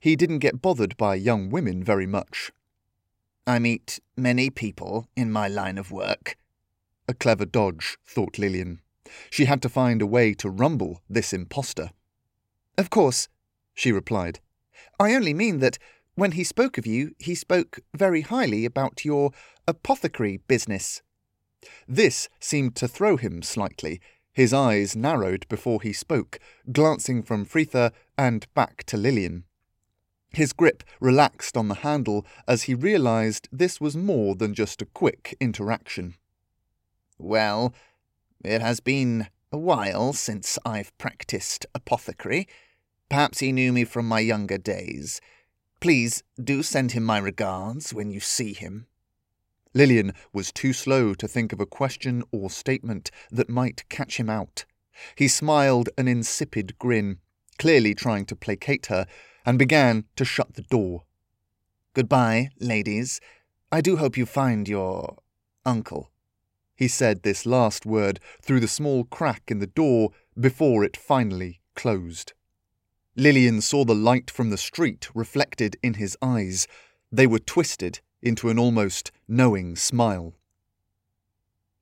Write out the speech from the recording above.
he didn't get bothered by young women very much. I meet many people in my line of work. A clever dodge, thought Lillian. She had to find a way to rumble this impostor. Of course, she replied. I only mean that when he spoke of you, he spoke very highly about your apothecary business. This seemed to throw him slightly. His eyes narrowed before he spoke, glancing from Fritha and back to Lillian. His grip relaxed on the handle as he realised this was more than just a quick interaction. Well, it has been a while since I've practised apothecary. Perhaps he knew me from my younger days. Please do send him my regards when you see him. Lillian was too slow to think of a question or statement that might catch him out. He smiled an insipid grin, clearly trying to placate her, and began to shut the door. Goodbye, ladies. I do hope you find your uncle. He said this last word through the small crack in the door before it finally closed. Lillian saw the light from the street reflected in his eyes. They were twisted. Into an almost knowing smile.